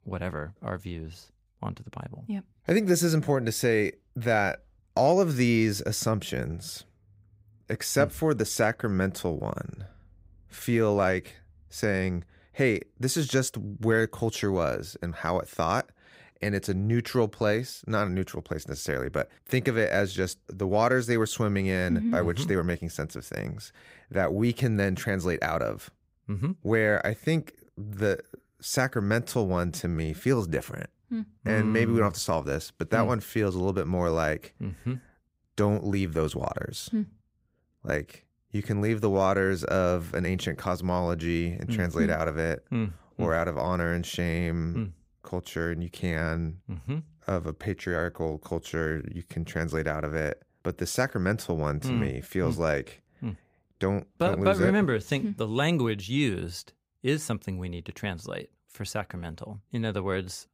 whatever our views. Onto the Bible. Yeah, I think this is important to say that all of these assumptions, except mm. for the sacramental one, feel like saying, "Hey, this is just where culture was and how it thought, and it's a neutral place—not a neutral place necessarily, but think of it as just the waters they were swimming in mm-hmm. by which they were making sense of things that we can then translate out of." Mm-hmm. Where I think the sacramental one to me feels different. Mm. And maybe we don't have to solve this, but that mm. one feels a little bit more like mm-hmm. don't leave those waters. Mm. Like you can leave the waters of an ancient cosmology and translate mm-hmm. out of it, mm. or out of honor and shame mm. culture, and you can mm-hmm. of a patriarchal culture, you can translate out of it. But the sacramental one to mm. me feels mm. like mm. don't. But, don't lose but remember, it. think mm. the language used is something we need to translate. For sacramental. In other words,